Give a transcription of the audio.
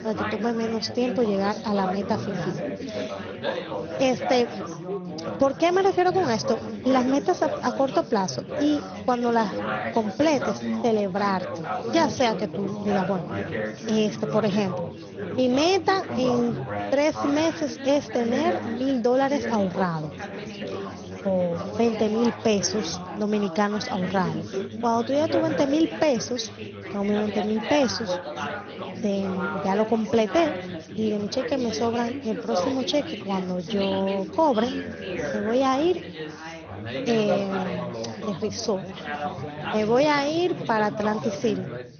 donde te tome menos tiempo llegar a la meta final. Este. ¿Por qué me refiero con esto? Las metas a, a corto plazo y cuando las completes, celebrarte. Ya sea que tú digas, bueno, este, por ejemplo, mi meta en tres meses es tener mil dólares ahorrado o 20 mil pesos dominicanos ahorrados. Cuando tú ya tu 20 mil pesos, tengo mis 20 mil pesos, ya lo completé y de mi cheque me sobran que el próximo cheque cuando yo cobre. Me voy a ir eh, de resort. Me voy a ir para Atlantic City.